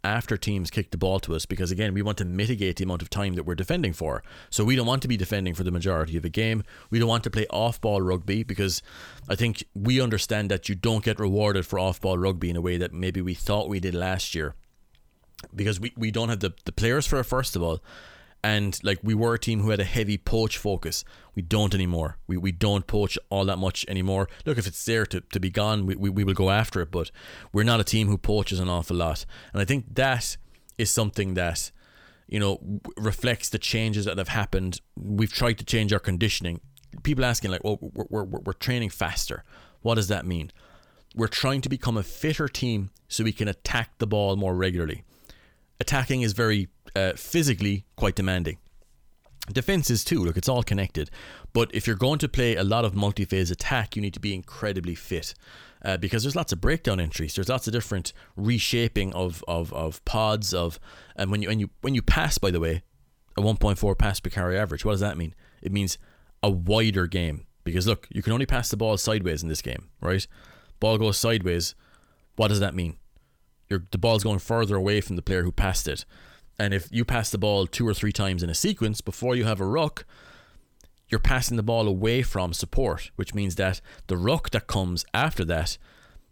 after teams kick the ball to us because, again, we want to mitigate the amount of time that we're defending for. So, we don't want to be defending for the majority of a game. We don't want to play off ball rugby because I think we understand that you don't get rewarded for off ball rugby in a way that maybe we thought we did last year because we we don't have the, the players for it, first of all. And, like we were a team who had a heavy poach focus we don't anymore we, we don't poach all that much anymore look if it's there to, to be gone we, we, we will go after it but we're not a team who poaches an awful lot and i think that is something that you know reflects the changes that have happened we've tried to change our conditioning people asking like well we're, we're, we're training faster what does that mean we're trying to become a fitter team so we can attack the ball more regularly attacking is very uh, physically quite demanding defenses too look it's all connected but if you're going to play a lot of multi-phase attack you need to be incredibly fit uh, because there's lots of breakdown entries there's lots of different reshaping of of of pods of and when you, when you when you pass by the way a 1.4 pass per carry average what does that mean it means a wider game because look you can only pass the ball sideways in this game right ball goes sideways what does that mean you're, the ball's going further away from the player who passed it and if you pass the ball two or three times in a sequence before you have a ruck, you're passing the ball away from support, which means that the ruck that comes after that,